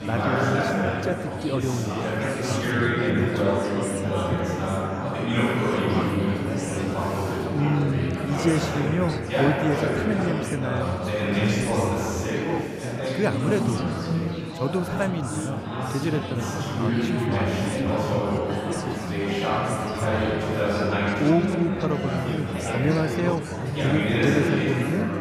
라디오에서 진짜 듣기 어려운 이 곡을, 감사해요. 옆집 오빠, 아니, 고부부 네. 음, 이지혜 씨는요, 골디에서 타는 냄새 나요, 가을 타는. 네. 그, 아무래도, 어, 저도 사람인지라, 계절에 따라서 마음이 싱숭생숭하죠. 음. 자. 5985번님이 안녕하세요 저는 대전에 살고 있는